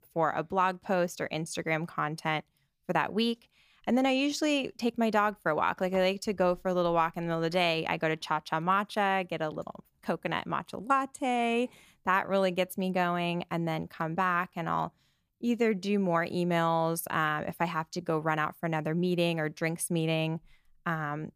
for a blog post or Instagram content for that week. And then I usually take my dog for a walk. Like I like to go for a little walk in the middle of the day. I go to Cha Cha Matcha, get a little coconut matcha latte. That really gets me going. And then come back and I'll either do more emails um, if I have to go run out for another meeting or drinks meeting, um,